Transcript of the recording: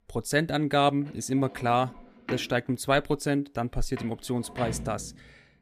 Prozentangaben, ist immer klar, das steigt um 2%, dann passiert im Optionspreis das.